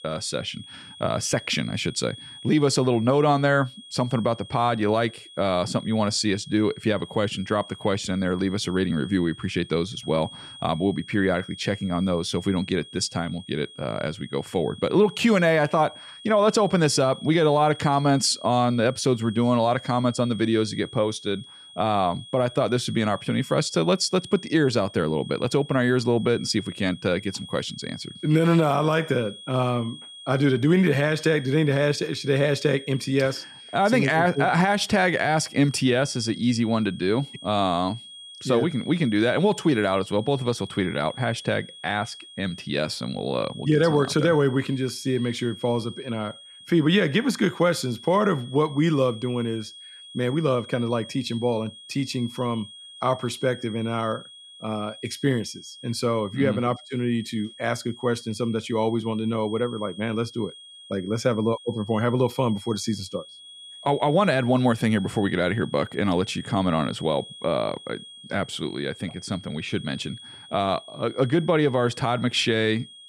uh, session uh, section i should say leave us a little note on there something about the pod you like uh, something you want to see us do if you have a question drop the question in there leave us a rating review we appreciate those as well um, we'll be periodically checking on those so if we don't get it this time we'll get it uh, as we go forward but a little q&a i thought you know let's open this up we get a lot of comments on the episodes we're doing a lot of comments on the videos that get posted um, but I thought this would be an opportunity for us to let's let's put the ears out there a little bit. Let's open our ears a little bit and see if we can't uh, get some questions answered. No, no, no. I like that. Um, I do. The, do we need a hashtag? Do we need a hashtag? Should they hashtag MTS? I think as- sure? hashtag Ask MTS is an easy one to do. Uh, so yeah. we can we can do that, and we'll tweet it out as well. Both of us will tweet it out. hashtag Ask MTS, and we'll, uh, we'll yeah, get that some works. Out so there. that way we can just see it, make sure it falls up in our feed. But yeah, give us good questions. Part of what we love doing is. Man, we love kind of like teaching ball and teaching from our perspective and our uh, experiences. And so, if you mm-hmm. have an opportunity to ask a question, something that you always want to know, whatever, like man, let's do it. Like let's have a little open forum, have a little fun before the season starts. I, I want to add one more thing here before we get out of here, Buck, and I'll let you comment on it as well. Uh, I, absolutely, I think it's something we should mention. Uh, a, a good buddy of ours, Todd McShay